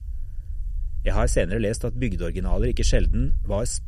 Jeg har senere lest at bygdeoriginaler ikke sjelden var